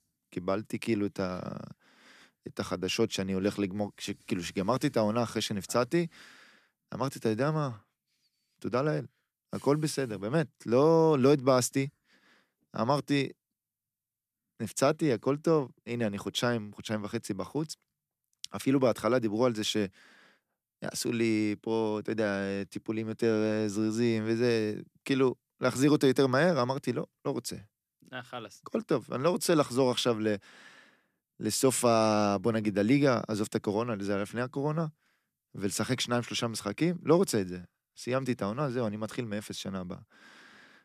כאילו את ה... את החדשות שאני הולך לגמור, כש, כאילו שגמרתי את העונה אחרי שנפצעתי, אמרתי, אתה יודע מה, תודה לאל, הכל בסדר, באמת, לא לא התבאסתי. אמרתי, נפצעתי, הכל טוב, הנה אני חודשיים, חודשיים וחצי בחוץ. אפילו בהתחלה דיברו על זה ש יעשו לי פה, אתה יודע, טיפולים יותר זריזים וזה, כאילו, להחזיר אותו יותר מהר, אמרתי, לא, לא רוצה. אה, חלאס. הכל טוב, אני לא רוצה לחזור עכשיו ל... לסוף ה... בוא נגיד הליגה, עזוב את הקורונה, לזהר לפני הקורונה, ולשחק שניים שלושה משחקים? לא רוצה את זה. סיימתי את העונה, זהו, אני מתחיל מאפס שנה הבאה.